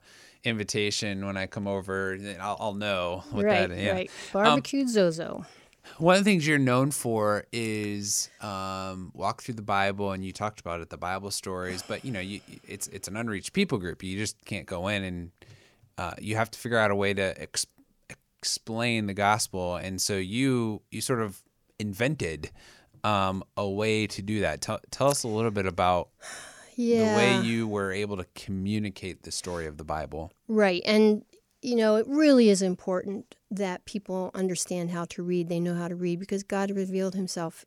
invitation when I come over, I'll, I'll know. What right, that is. Yeah. right. Barbecued um, Zozo one of the things you're known for is um, walk through the bible and you talked about it the bible stories but you know you, it's it's an unreached people group you just can't go in and uh, you have to figure out a way to exp- explain the gospel and so you, you sort of invented um, a way to do that tell, tell us a little bit about yeah. the way you were able to communicate the story of the bible right and you know it really is important that people understand how to read they know how to read because God revealed himself